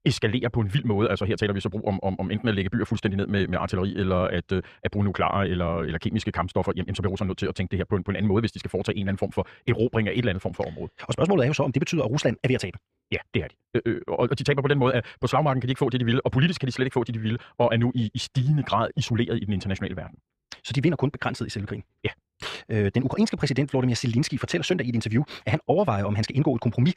eskalere på en vild måde. Altså her taler vi så brug om, om, om enten at lægge byer fuldstændig ned med, med artilleri, eller at, at bruge nukleare eller, eller kemiske kampstoffer. Jamen, så bliver russerne nødt til at tænke det her på en, på en anden måde, hvis de skal foretage en eller anden form for erobring af et eller andet form for område. Og spørgsmålet er jo så, om det betyder, at Rusland er ved at tabe. Ja, det er de. Øh, og de taber på den måde, at på slagmarken kan de ikke få det, de ville, og politisk kan de slet ikke få det, de ville, og er nu i, i stigende grad isoleret i den internationale verden. Så de vinder kun begrænset i selve krigen? Ja. Øh, den ukrainske præsident, Vladimir Zelensky, fortæller søndag i et interview, at han overvejer, om han skal indgå et kompromis